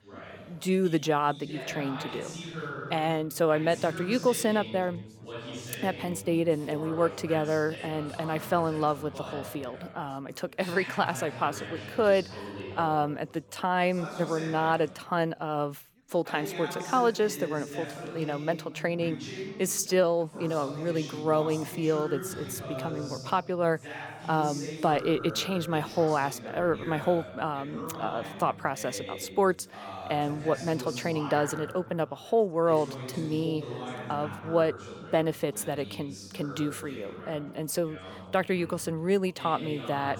do the job that you've trained to do? And so I met Dr. Yukelson up there at Penn State, and and we worked together, and and I fell in love with the whole field. Um, I took every class I possibly could. Um, at the time, there were not a ton of Full-time sports psychologist. There weren't full, time you know, mental training is still you know a really growing field. It's it's becoming more popular, um, but it, it changed my whole aspect or my whole um, uh, thought process about sports and what mental training does, and it opened up a whole world to me. Of what benefits that it can can do for you, and and so Dr. Yukelson really taught me that